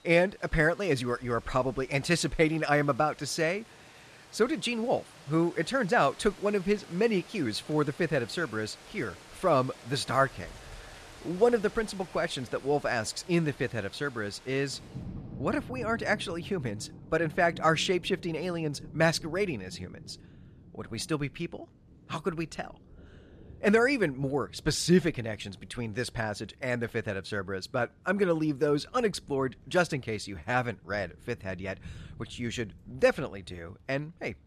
And apparently, as you are you are probably anticipating I am about to say so did Gene Wolfe, who, it turns out, took one of his many cues for The Fifth Head of Cerberus here from The Star King. One of the principal questions that Wolfe asks in The Fifth Head of Cerberus is What if we aren't actually humans, but in fact are shape shifting aliens masquerading as humans? Would we still be people? How could we tell? And there are even more specific connections between this passage and the Fifth Head of Cerberus, but I'm going to leave those unexplored just in case you haven't read Fifth Head yet, which you should definitely do. And hey,